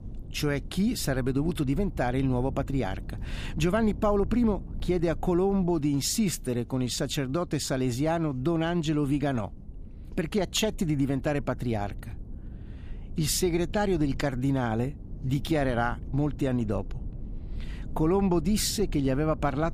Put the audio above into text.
Cioè chi sarebbe dovuto diventare il nuovo patriarca. Giovanni Paolo I chiede a Colombo di insistere con il sacerdote salesiano Don Angelo Viganò perché accetti di diventare patriarca. Il segretario del cardinale dichiarerà molti anni dopo. Colombo disse che gli aveva